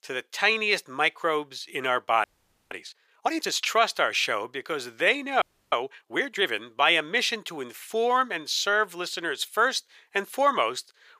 to the tiniest microbes in our bodies. Audiences trust our show because they know we're driven by a mission to inform and serve listeners first and foremost.